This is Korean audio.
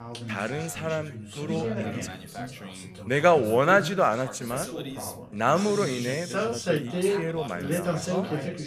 다른 사람으로 인해서 내가 원하지도 않았지만 남으로 인해 받았던 이 피해로 말미암아서